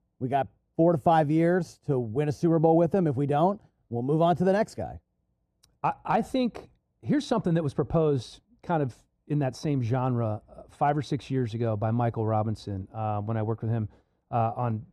we got four to five years to win a super bowl with him if we don't we'll move on to the next guy i, I think here's something that was proposed kind of in that same genre five or six years ago by michael robinson uh, when i worked with him uh, on